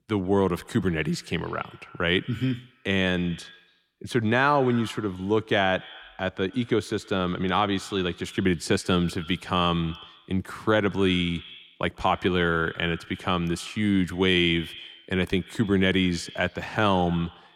the world of Kubernetes came around, right? Mm -hmm. And so now, when you sort of look at at the ecosystem, I mean, obviously, like distributed systems have become incredibly like popular and it's become this huge wave and i think kubernetes at the helm